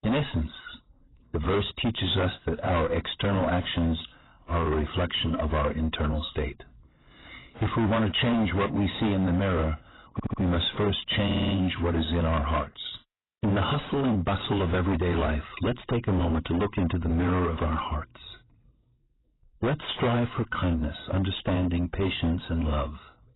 In essence, the verse teaches us that our external actions are a reflection of our internal state. If we want to change what we see in the mirror, we must first change what is in our hearts. In the hustle and bustle of everyday life, let's take a moment to look into the mirror of our hearts. Let's strive for kindness, understanding, patience, and love.